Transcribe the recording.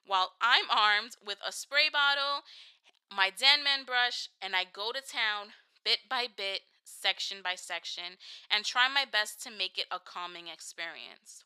while i'm armed with a spray bottle my denman brush and i go to town bit by bit section by section and try my best to make it a calming experience